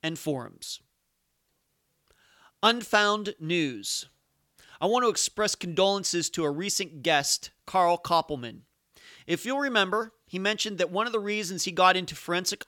and forums unfound news. i want to express condolences to a recent guest carl koppelman if you'll remember he mentioned that one of the reasons he got into forensic